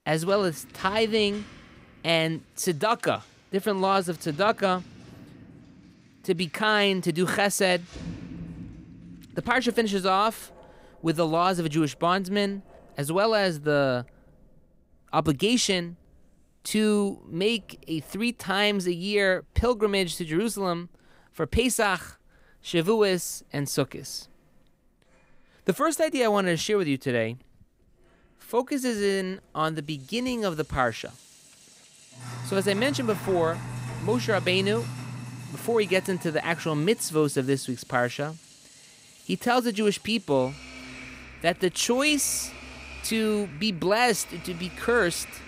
as well as tithing and tzedakah, different laws of tzedakah, to be kind, to do chesed. The Parsha finishes off with the laws of a Jewish bondsman, as well as the obligation to make a three times a year pilgrimage to Jerusalem for Pesach. Shavuos and Sukkot. The first idea I wanted to share with you today focuses in on the beginning of the parsha. So, as I mentioned before, Moshe Rabbeinu, before he gets into the actual mitzvot of this week's parsha, he tells the Jewish people that the choice to be blessed to be cursed